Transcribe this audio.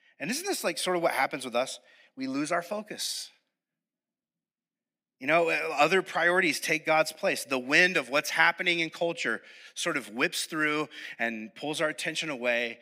and isn't this like sort of what happens with us we lose our focus you know, other priorities take God's place. The wind of what's happening in culture sort of whips through and pulls our attention away